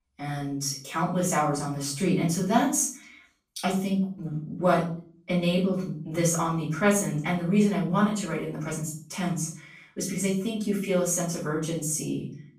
and countless hours on the street and so that's i think what enabled this omnipresence and the reason i wanted to write it in the present tense was because i think you feel a sense of urgency